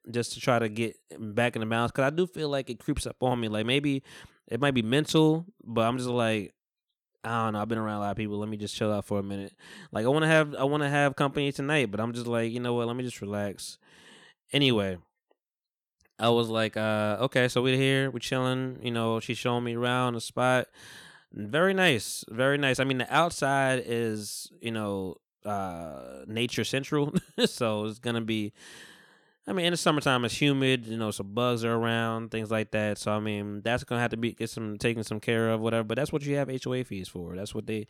just to try to get back in the balance because I do feel like it creeps up on me. Like maybe it might be mental, but I'm just like I don't know. I've been around a lot of people. Let me just chill out for a minute. Like I want to have I want to have company tonight, but I'm just like you know what? Let me just relax. Anyway, I was like, uh, okay, so we're here, we're chilling. You know, she's showing me around the spot very nice very nice i mean the outside is you know uh nature central so it's going to be i mean in the summertime it's humid you know some bugs are around things like that so i mean that's going to have to be get some taking some care of whatever but that's what you have hoa fees for that's what they